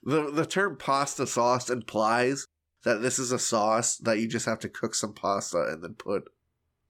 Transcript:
the the term pasta sauce implies that this is a sauce that you just have to cook some pasta and then put